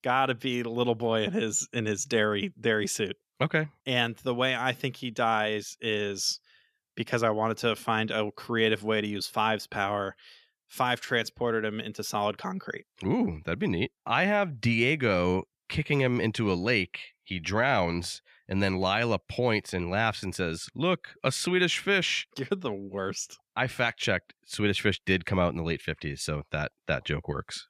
gotta be the little boy in his in his dairy dairy suit. Okay. And the way I think he dies is because I wanted to find a creative way to use five's power. Five transported him into solid concrete. Ooh, that'd be neat. I have Diego kicking him into a lake. He drowns. And then Lila points and laughs and says, Look, a Swedish fish. You're the worst. I fact checked Swedish fish did come out in the late fifties, so that that joke works.